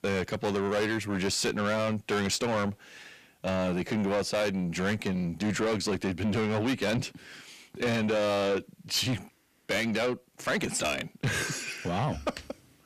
a couple of the writers were just sitting around during a storm. Uh, they couldn't go outside and drink and do drugs like they'd been doing all weekend, and uh, she banged out Frankenstein. Wow.